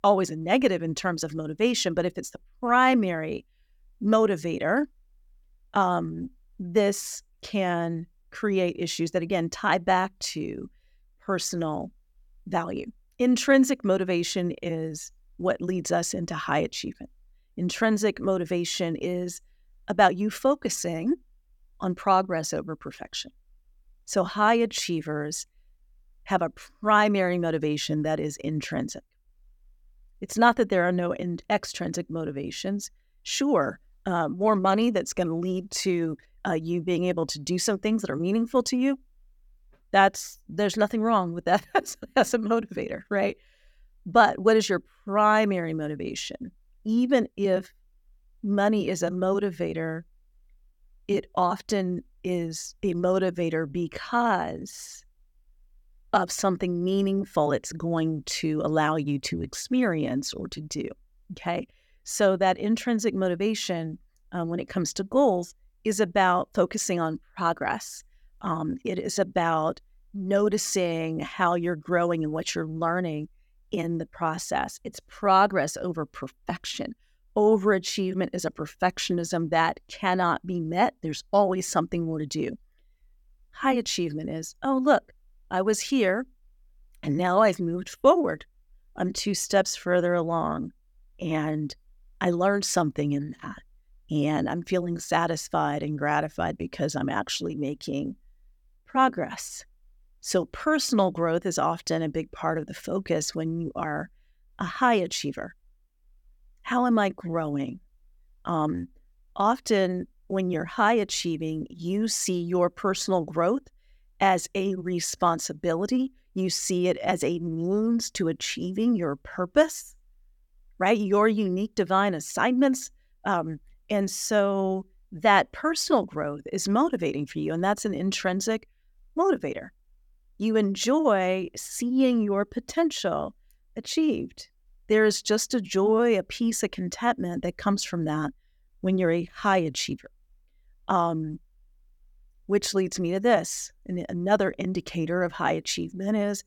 always a negative in terms of motivation, but if it's the primary motivator, um, this can create issues that again tie back to personal value. Intrinsic motivation is what leads us into high achievement, intrinsic motivation is about you focusing on progress over perfection so high achievers have a primary motivation that is intrinsic it's not that there are no in- extrinsic motivations sure uh, more money that's going to lead to uh, you being able to do some things that are meaningful to you that's there's nothing wrong with that as a motivator right but what is your primary motivation even if money is a motivator it often is a motivator because of something meaningful it's going to allow you to experience or to do. Okay. So, that intrinsic motivation um, when it comes to goals is about focusing on progress. Um, it is about noticing how you're growing and what you're learning in the process, it's progress over perfection. Overachievement is a perfectionism that cannot be met. There's always something more to do. High achievement is oh, look, I was here and now I've moved forward. I'm two steps further along and I learned something in that. And I'm feeling satisfied and gratified because I'm actually making progress. So personal growth is often a big part of the focus when you are a high achiever. How am I growing? Um, often, when you're high achieving, you see your personal growth as a responsibility. You see it as a means to achieving your purpose, right? Your unique divine assignments. Um, and so, that personal growth is motivating for you. And that's an intrinsic motivator. You enjoy seeing your potential achieved. There is just a joy, a peace, a contentment that comes from that when you're a high achiever. Um, which leads me to this. And another indicator of high achievement is